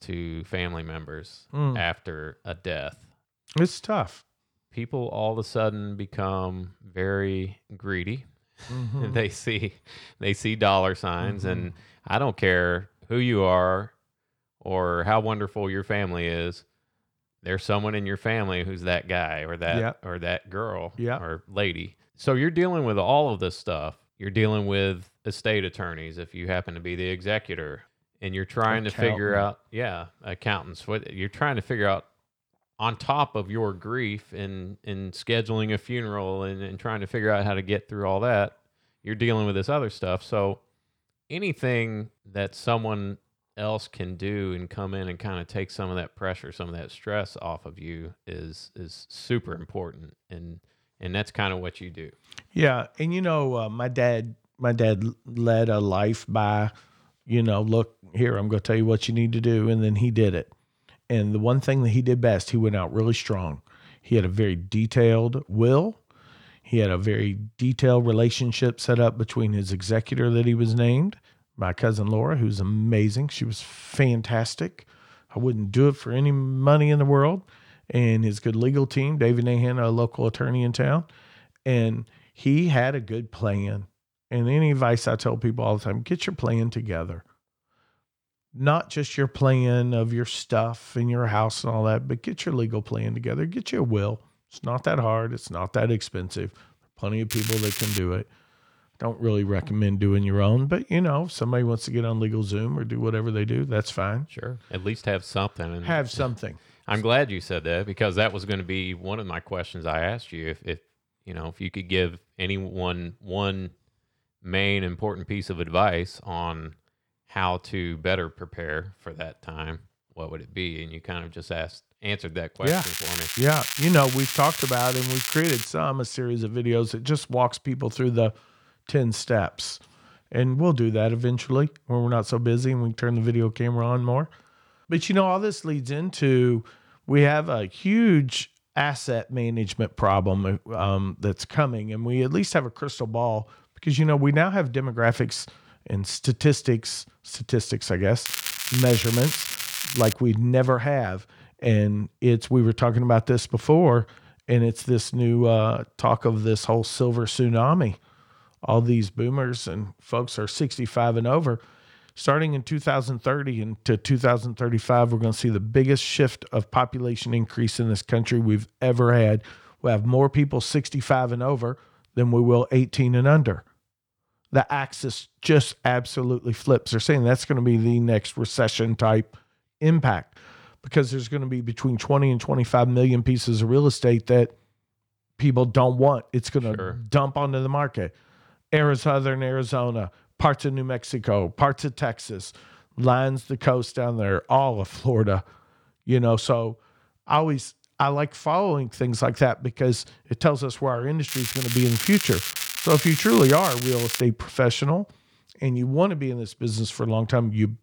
to family members mm. after a death it's tough people all of a sudden become very greedy mm-hmm. they see they see dollar signs mm-hmm. and i don't care who you are or how wonderful your family is there's someone in your family who's that guy or that yep. or that girl yep. or lady. So you're dealing with all of this stuff. You're dealing with estate attorneys, if you happen to be the executor. And you're trying Accountant. to figure out, yeah, accountants. What you're trying to figure out on top of your grief and in, in scheduling a funeral and trying to figure out how to get through all that, you're dealing with this other stuff. So anything that someone else can do and come in and kind of take some of that pressure some of that stress off of you is is super important and and that's kind of what you do. Yeah, and you know uh, my dad my dad led a life by you know, look, here I'm going to tell you what you need to do and then he did it. And the one thing that he did best, he went out really strong. He had a very detailed will. He had a very detailed relationship set up between his executor that he was named. My cousin Laura, who's amazing. She was fantastic. I wouldn't do it for any money in the world. And his good legal team, David Nahan, a local attorney in town. And he had a good plan. And any advice I tell people all the time: get your plan together. Not just your plan of your stuff and your house and all that, but get your legal plan together. Get your will. It's not that hard. It's not that expensive. Plenty of people that can do it. Don't really recommend doing your own, but you know, if somebody wants to get on legal Zoom or do whatever they do. That's fine. Sure, at least have something. Have something. I'm glad you said that because that was going to be one of my questions I asked you. If, if, you know, if you could give anyone one main important piece of advice on how to better prepare for that time, what would it be? And you kind of just asked answered that question yeah. for me. Yeah. You know, we've talked about and we've created some a series of videos that just walks people through the. 10 steps, and we'll do that eventually when we're not so busy and we turn the video camera on more. But you know, all this leads into we have a huge asset management problem um, that's coming, and we at least have a crystal ball because you know, we now have demographics and statistics, statistics, I guess, measurements like we never have. And it's we were talking about this before, and it's this new uh, talk of this whole silver tsunami. All these boomers and folks are 65 and over. Starting in 2030 and to 2035, we're going to see the biggest shift of population increase in this country we've ever had. We have more people 65 and over than we will 18 and under. The axis just absolutely flips. They're saying that's going to be the next recession-type impact because there's going to be between 20 and 25 million pieces of real estate that people don't want. It's going sure. to dump onto the market. Arizona, arizona parts of new mexico parts of texas lines the coast down there all of florida you know so i always i like following things like that because it tells us where our industry is going to be in the future so if you truly are a real estate professional and you want to be in this business for a long time you